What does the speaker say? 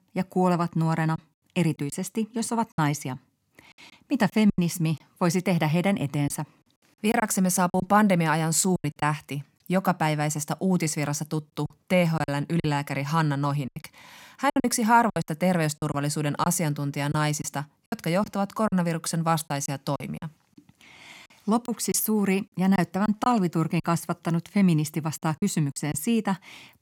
ja kuolevat nuorena, erityisesti jos ovat naisia. Mitä feminismi voisi tehdä heidän eteensä? Vieraksemme saapuu pandemiaajan suuri tähti, jokapäiväisestä uutisvirassa tuttu THLn ylilääkäri Hanna Nohinek. Hän on yksi harvoista terveysturvallisuuden asiantuntija-naisista, jotka johtavat koronaviruksen vastaisia toimia. Lopuksi suuri ja näyttävän talviturkin kasvattanut feministi vastaa kysymykseen siitä,